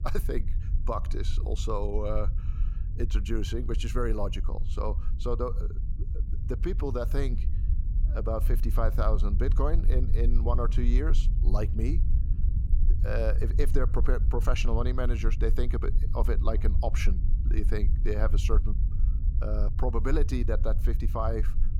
I think bucked is also. Uh, introducing which is very logical so so the the people that think about 55,000 Bitcoin in in one or two years like me uh, if, if they're pro- professional money managers they think of it, of it like an option they think they have a certain uh, probability that that